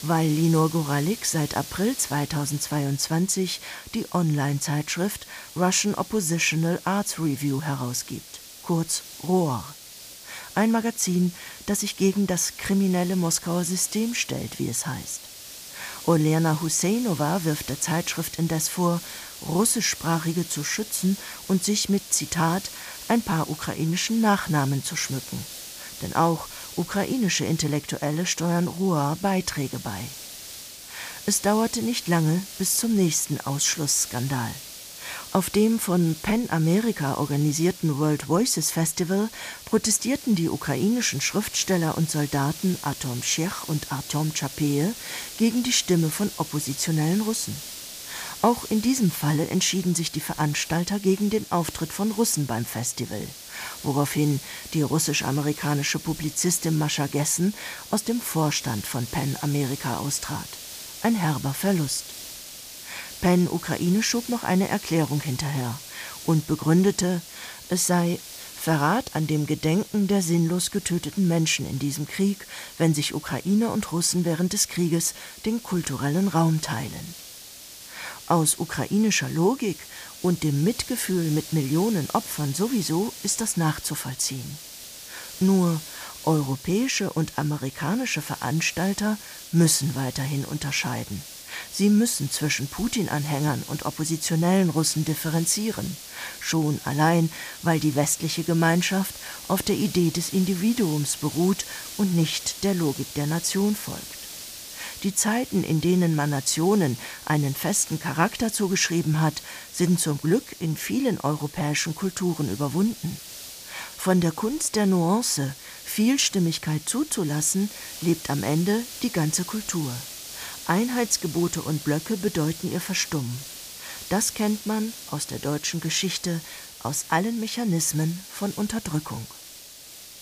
weil Linor Goralik seit April 2022 die Online-Zeitschrift Russian Oppositional Arts Review herausgibt kurz Rohr ein Magazin, das sich gegen das kriminelle Moskauer System stellt, wie es heißt. Olena Husseinova wirft der Zeitschrift indes vor, Russischsprachige zu schützen und sich mit Zitat ein paar ukrainischen Nachnamen zu schmücken. Denn auch ukrainische Intellektuelle steuern Ruhr Beiträge bei. Es dauerte nicht lange bis zum nächsten Ausschlussskandal auf dem von pan America organisierten world voices festival protestierten die ukrainischen schriftsteller und soldaten atom schech und atom chapej gegen die stimme von oppositionellen russen auch in diesem falle entschieden sich die veranstalter gegen den auftritt von russen beim festival woraufhin die russisch amerikanische publizistin mascha gessen aus dem vorstand von pan amerika austrat ein herber verlust Penn Ukraine schob noch eine Erklärung hinterher und begründete, es sei Verrat an dem Gedenken der sinnlos getöteten Menschen in diesem Krieg, wenn sich Ukrainer und Russen während des Krieges den kulturellen Raum teilen. Aus ukrainischer Logik und dem Mitgefühl mit Millionen Opfern sowieso ist das nachzuvollziehen. Nur europäische und amerikanische Veranstalter müssen weiterhin unterscheiden. Sie müssen zwischen Putin Anhängern und oppositionellen Russen differenzieren, schon allein, weil die westliche Gemeinschaft auf der Idee des Individuums beruht und nicht der Logik der Nation folgt. Die Zeiten, in denen man Nationen einen festen Charakter zugeschrieben hat, sind zum Glück in vielen europäischen Kulturen überwunden. Von der Kunst der Nuance, Vielstimmigkeit zuzulassen, lebt am Ende die ganze Kultur. Einheitsgebote und Blöcke bedeuten ihr Verstumm. Das kennt man aus der deutschen Geschichte, aus allen Mechanismen von Unterdrückung.